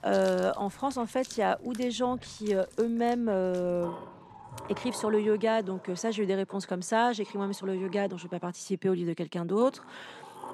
en France, en fait, il y a ou des gens qui euh, eux-mêmes euh, écrivent sur le yoga, donc ça, j'ai eu des réponses comme ça, j'écris moi-même sur le yoga, donc je ne peux pas participer au livre de quelqu'un d'autre,